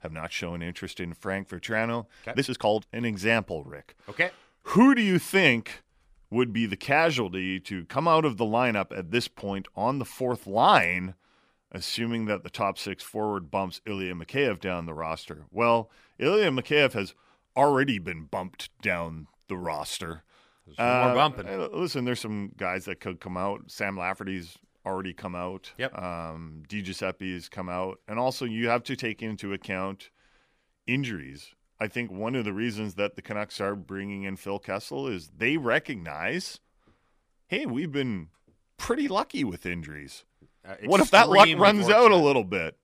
have not shown interest in Frank Vitrano. Okay. This is called an example, Rick. Okay. Who do you think would be the casualty to come out of the lineup at this point on the fourth line, assuming that the top six forward bumps Ilya McAev down the roster. Well, Ilya McAev has already been bumped down the roster. There's uh, more bumping. Listen, there's some guys that could come out. Sam Lafferty's already come out. Yep. Um Giuseppe has come out. And also, you have to take into account injuries. I think one of the reasons that the Canucks are bringing in Phil Kessel is they recognize, hey, we've been pretty lucky with injuries. Uh, what if that luck runs fortunate. out a little bit?